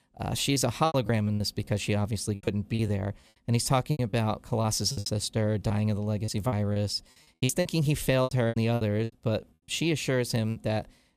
Uh, she's a hologram in this because she obviously couldn't be there. And he's talking about Colossus's sister dying of the legacy virus. He's thinking he failed her and the others, but she assures him that